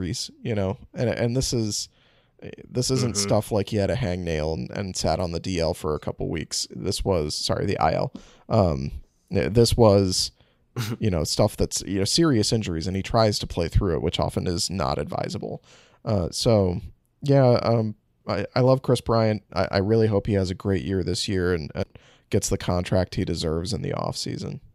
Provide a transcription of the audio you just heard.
you know and and this is this isn't mm-hmm. stuff like he had a hangnail and, and sat on the dl for a couple weeks this was sorry the IL. um this was you know stuff that's you know serious injuries and he tries to play through it which often is not advisable uh so yeah um I, I love Chris Bryant I, I really hope he has a great year this year and, and gets the contract he deserves in the off season,